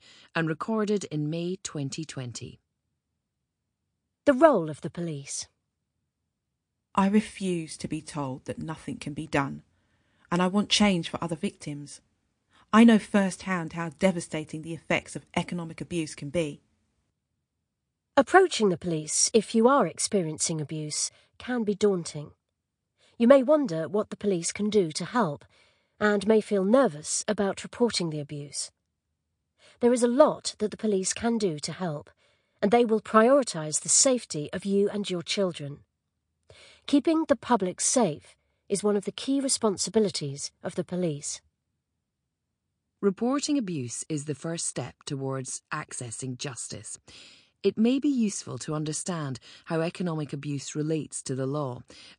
and recorded in May 2020. The role of the police I refuse to be told that nothing can be done. And I want change for other victims. I know firsthand how devastating the effects of economic abuse can be. Approaching the police if you are experiencing abuse can be daunting. You may wonder what the police can do to help and may feel nervous about reporting the abuse. There is a lot that the police can do to help, and they will prioritise the safety of you and your children. Keeping the public safe. Is one of the key responsibilities of the police. Reporting abuse is the first step towards accessing justice. It may be useful to understand how economic abuse relates to the law,